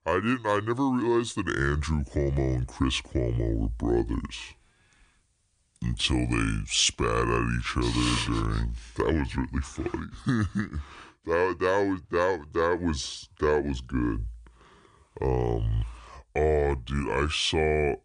I didn't. I never realized that Andrew Cuomo and Chris Cuomo were brothers until they spat at each other during. that was really funny. that that was that that was that was good. Um, oh, dude! I saw